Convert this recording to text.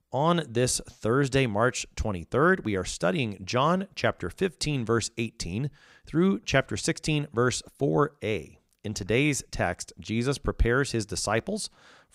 On this Thursday, March 23rd, we are studying John chapter 15 verse 18 through chapter 16 verse 4a. In today's text, Jesus prepares his disciples.